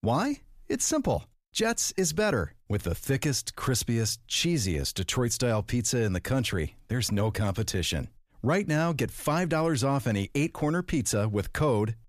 Why? It's simple. Jets is better. With the thickest, crispiest, cheesiest Detroit style pizza in the country, there's no competition. Right now, get $5 off any 8 corner pizza with